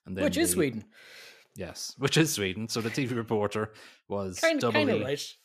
and then which the, is sweden yes which is sweden so the tv reporter was right <double kinda>.